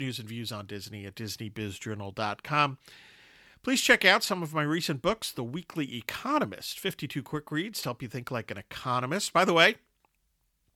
news and views on Disney at DisneyBizJournal.com. Please check out some of my recent books, The Weekly Economist, 52 quick reads to help you think like an economist. By the way,